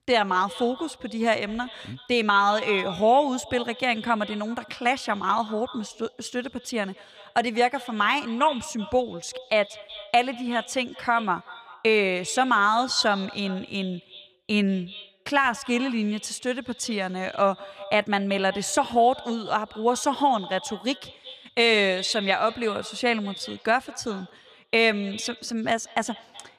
Det er meget fokus på de her emner. Mm. Det er meget øh, hårdt udspil, regeringen kommer. Det er nogen, der clasher meget hårdt med stø- støttepartierne. Og det virker for mig enormt symbolsk, at alle de her ting kommer øh, så meget som en, en, en klar skillelinje til støttepartierne, og at man melder det så hårdt ud og har bruger så hård en retorik. Øh, som jeg oplever, at Socialdemokratiet gør for tiden. Øh, som, som, altså, altså,